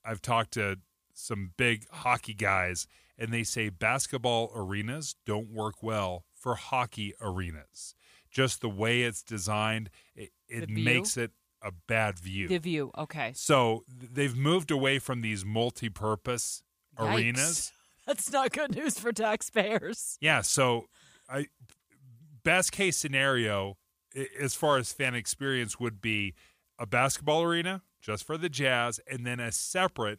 I've talked to some big hockey guys, and they say basketball arenas don't work well for hockey arenas just the way it's designed it, it makes it a bad view the view okay so they've moved away from these multi-purpose Yikes. arenas that's not good news for taxpayers yeah so i best case scenario as far as fan experience would be a basketball arena just for the jazz and then a